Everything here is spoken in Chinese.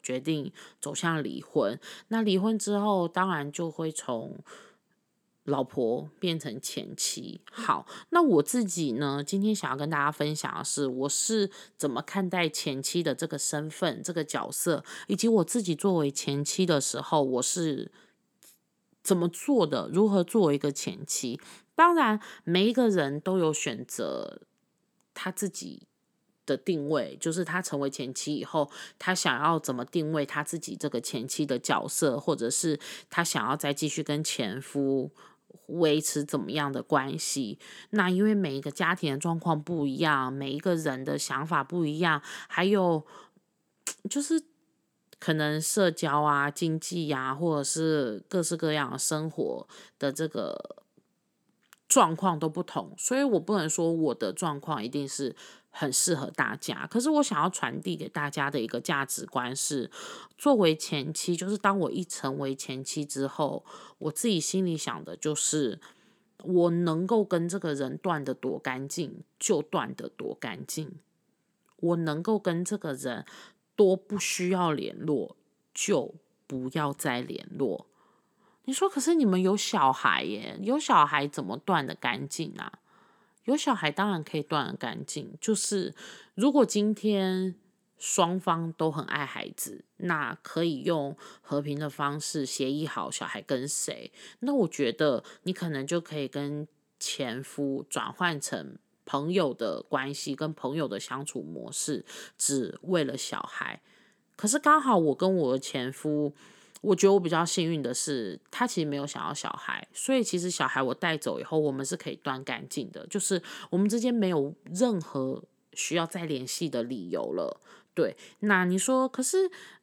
决定走向离婚。那离婚之后，当然就会从。老婆变成前妻，好，那我自己呢？今天想要跟大家分享的是，我是怎么看待前妻的这个身份、这个角色，以及我自己作为前妻的时候，我是怎么做的，如何作为一个前妻。当然，每一个人都有选择他自己的定位，就是他成为前妻以后，他想要怎么定位他自己这个前妻的角色，或者是他想要再继续跟前夫。维持怎么样的关系？那因为每一个家庭的状况不一样，每一个人的想法不一样，还有就是可能社交啊、经济呀、啊，或者是各式各样的生活的这个状况都不同，所以我不能说我的状况一定是。很适合大家，可是我想要传递给大家的一个价值观是，作为前妻，就是当我一成为前妻之后，我自己心里想的就是，我能够跟这个人断的多干净就断的多干净，我能够跟这个人多不需要联络就不要再联络。你说，可是你们有小孩耶，有小孩怎么断的干净啊？有小孩当然可以断干净，就是如果今天双方都很爱孩子，那可以用和平的方式协议好小孩跟谁。那我觉得你可能就可以跟前夫转换成朋友的关系，跟朋友的相处模式，只为了小孩。可是刚好我跟我的前夫。我觉得我比较幸运的是，他其实没有想要小孩，所以其实小孩我带走以后，我们是可以断干净的，就是我们之间没有任何需要再联系的理由了。对，那你说，可是